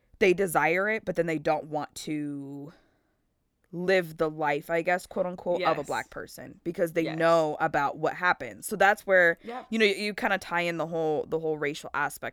they desire it but then they don't want to live the life I guess quote unquote yes. of a black person because they yes. know about what happens. So that's where yep. you know you, you kind of tie in the whole the whole racial